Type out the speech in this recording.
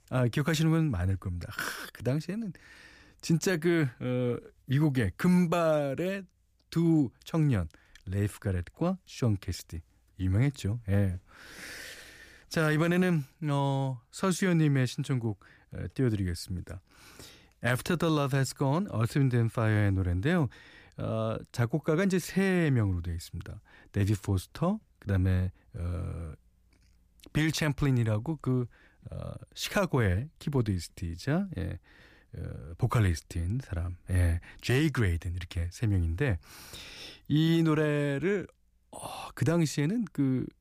아, 기억하시는 분 많을 겁니다. 아, 그 당시에는 진짜 그 어, 미국의 금발의 두 청년 레이프 가렛과 쇼케이스티. 유명했죠. 예. 자 이번에는 어, 서수연 님의 신청곡 예, 띄워드리겠습니다. After the Love Has Gone, a l t Smiling Fire의 노래인데요. 어, 작곡가가 이제 세 명으로 되어 있습니다. 데이비 포스터, 그 다음에 어, 빌 챔플린이라고 그 어, 시카고의 키보드리스트이자 예, 어, 보컬리스트인 사람, 제이 예, 그레이든 이렇게 세 명인데 이 노래를 어, 그 당시에는 그